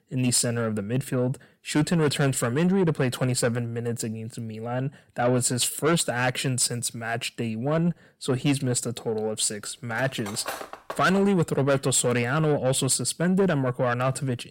In the center of the midfield, Schutten returns from injury to play 27 minutes against Milan. That was his first action since match day one, so he's missed a total of six matches. Finally, with Roberto Soriano also suspended and Marco Arnatovic